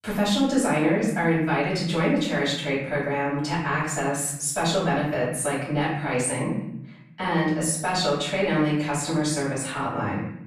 Professional designers are invited to join the Cherish trade program to access special benefits like net pricing and a special trade only customer service hotline.